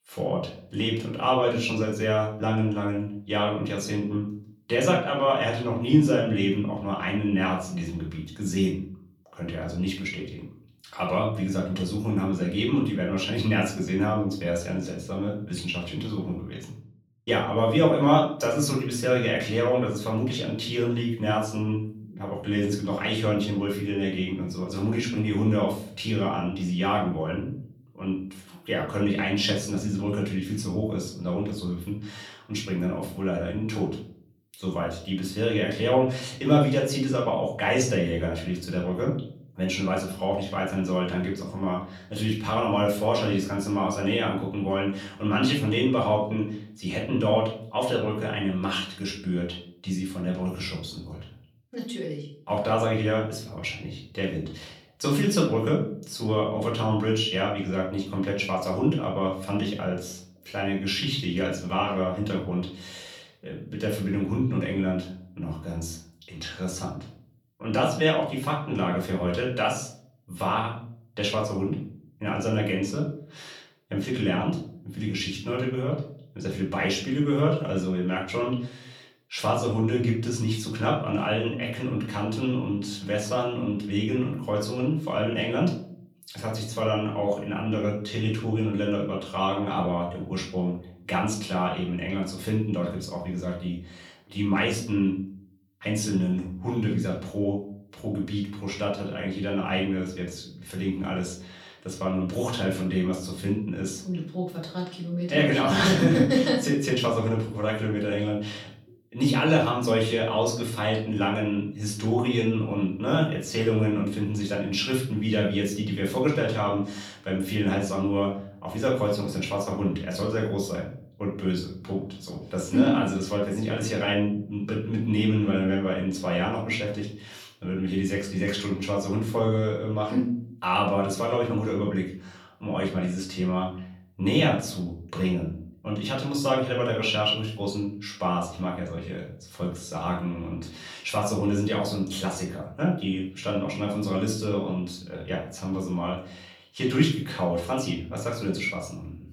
vor Ort lebt und arbeitet schon seit sehr langen, langen Jahren und Jahrzehnten. Der sagt aber, er hätte noch nie in seinem Leben auch nur einen Nerz in diesem Gebiet gesehen. Könnte er also nicht bestätigen. Aber wie gesagt, Untersuchungen haben es ergeben und die werden wahrscheinlich einen Nerz gesehen haben, sonst wäre es ja eine seltsame wissenschaftliche Untersuchung gewesen. Ja, aber wie auch immer, das ist so die bisherige Erklärung, dass es vermutlich an Tieren liegt, Nerzen. Ich habe auch gelesen, es gibt noch Eichhörnchen wohl viele in der Gegend und so. Also vermutlich springen die Hunde auf Tiere an, die sie jagen wollen. Und ja, können nicht einschätzen, dass diese Brücke natürlich viel zu hoch ist, um darunter zu hüpfen. Und springen dann oft wohl leider in den Tod. Soweit die bisherige Erklärung. Immer wieder zieht es aber auch Geisterjäger natürlich zu der Brücke. Wenn schon eine weiße Frau auch nicht weit sein soll, dann gibt es auch immer natürlich paranormale Forscher, die das Ganze mal aus der Nähe angucken wollen. Und manche von denen behaupten, sie hätten dort auf der Brücke eine Macht gespürt, die sie von der Brücke schubsen wollte. Natürlich. Auch da sage ich wieder, es war wahrscheinlich der Wind. Soviel zur Brücke, zur Overtown Bridge. Ja, wie gesagt, nicht komplett schwarzer Hund, aber fand ich als kleine Geschichte hier, als wahrer Hintergrund mit der Verbindung Hunden und England noch ganz interessant. Und das wäre auch die Faktenlage für heute. Das war der schwarze Hund in all seiner Gänze. Wir haben viel gelernt, haben viele Geschichten heute gehört, haben sehr viele Beispiele gehört. Also ihr merkt schon. Schwarze Hunde gibt es nicht zu knapp an allen Ecken und Kanten und Wässern und Wegen und Kreuzungen, vor allem in England. Es hat sich zwar dann auch in andere Territorien und Länder übertragen, aber der Ursprung ganz klar eben in England zu finden. Dort gibt es auch, wie gesagt, die, die meisten einzelnen Hunde, wie gesagt, pro, pro Gebiet, pro Stadt hat eigentlich jeder eine eigene. Das, wir verlinken alles. Das war nur ein Bruchteil von dem, was zu finden ist. Hunde pro Quadratkilometer. Ja, genau. Zehn schwarze Hunde pro Quadratkilometer in England. Nicht alle haben solche ausgefeilten, langen Historien und ne, Erzählungen und finden sich dann in Schriften wieder, wie jetzt die, die wir vorgestellt haben. Beim vielen heißt es auch nur, auf dieser Kreuzung ist ein schwarzer Hund. Er soll sehr groß sein und böse. Punkt. So. Das, ne? mhm. Also, das wollten wir jetzt nicht alles hier rein mitnehmen, weil dann wären wir in zwei Jahren noch beschäftigt. Dann würden wir hier die sechs, die sechs Stunden schwarze Hund-Folge machen. Mhm. Aber das war, glaube ich, mal ein guter Überblick, um euch mal dieses Thema näher zu bringen. Und ich hatte, muss sagen, ich hätte bei der Recherche wirklich großen Spaß. Ich mag ja solche Volkssagen. Und schwarze Hunde sind ja auch so ein Klassiker. Ne? Die standen auch schon lange auf unserer Liste. Und äh, ja, jetzt haben wir sie mal hier durchgekaut. Franzi, was sagst du denn zu schwarzen Hunden?